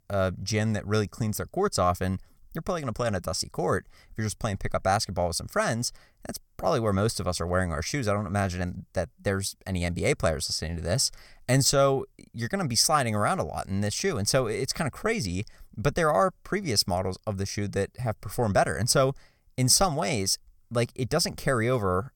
a gym that really cleans their courts often you're probably going to play on a dusty court. If you're just playing pickup basketball with some friends, that's probably where most of us are wearing our shoes. I don't imagine that there's any NBA players listening to this. And so you're going to be sliding around a lot in this shoe. And so it's kind of crazy, but there are previous models of the shoe that have performed better. And so in some ways, like it doesn't carry over.